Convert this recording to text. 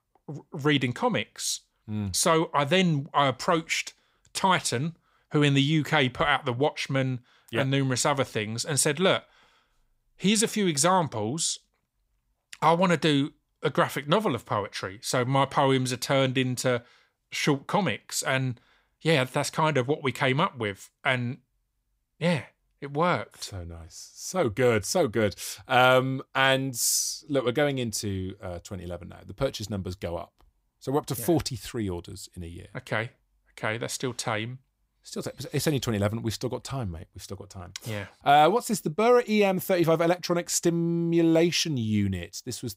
reading comics mm. so i then i approached titan who in the uk put out the watchman yeah. and numerous other things and said look here's a few examples i want to do a graphic novel of poetry so my poems are turned into short comics and yeah that's kind of what we came up with and yeah it worked. So nice. So good. So good. Um, and look, we're going into uh, 2011 now. The purchase numbers go up, so we're up to yeah. 43 orders in a year. Okay, okay, that's still tame. Still, t- it's only 2011. We've still got time, mate. We've still got time. Yeah. Uh, what's this? The Burra EM35 Electronic Stimulation Unit. This was